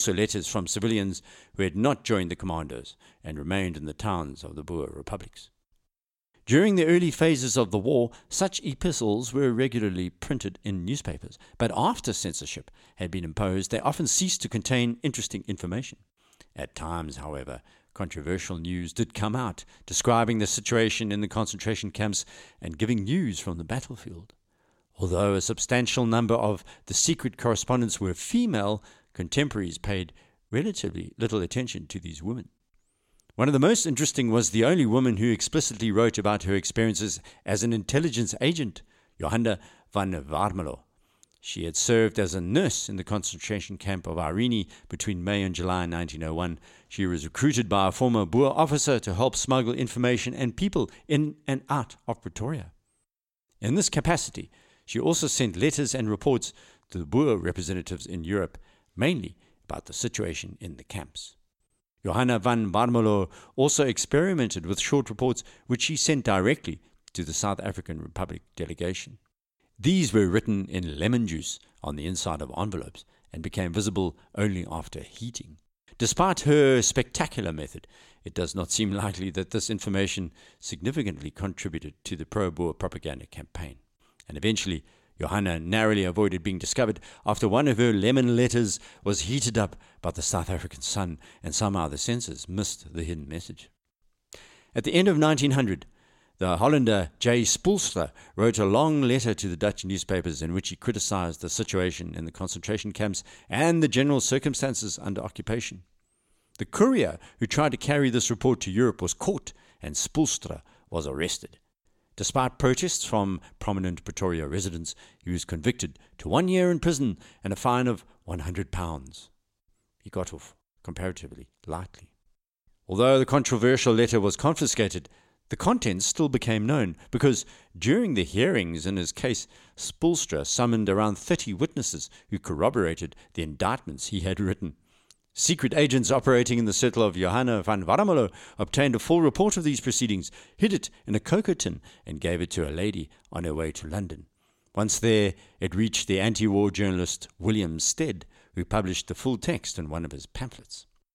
letters from civilians who had not joined the commanders and remained in the towns of the boer republics. During the early phases of the war, such epistles were regularly printed in newspapers, but after censorship had been imposed, they often ceased to contain interesting information. At times, however, controversial news did come out, describing the situation in the concentration camps and giving news from the battlefield. Although a substantial number of the secret correspondents were female, contemporaries paid relatively little attention to these women. One of the most interesting was the only woman who explicitly wrote about her experiences as an intelligence agent, Johanna van Varmelo. She had served as a nurse in the concentration camp of Irene between May and July 1901. She was recruited by a former Boer officer to help smuggle information and people in and out of Pretoria. In this capacity, she also sent letters and reports to the Boer representatives in Europe, mainly about the situation in the camps. Johanna van Barmelo also experimented with short reports which she sent directly to the South African Republic delegation. These were written in lemon juice on the inside of envelopes and became visible only after heating. Despite her spectacular method, it does not seem likely that this information significantly contributed to the pro Boer propaganda campaign and eventually. Johanna narrowly avoided being discovered after one of her lemon letters was heated up by the South African sun and some other censors missed the hidden message. At the end of 1900, the Hollander J. Spulstra wrote a long letter to the Dutch newspapers in which he criticized the situation in the concentration camps and the general circumstances under occupation. The courier who tried to carry this report to Europe was caught and Spulstra was arrested despite protests from prominent pretoria residents he was convicted to one year in prison and a fine of one hundred pounds he got off comparatively lightly although the controversial letter was confiscated the contents still became known because during the hearings in his case spulstra summoned around thirty witnesses who corroborated the indictments he had written Secret agents operating in the settle of Johanna van Varamelo obtained a full report of these proceedings, hid it in a cocoa tin, and gave it to a lady on her way to London. Once there, it reached the anti war journalist William Stead, who published the full text in one of his pamphlets.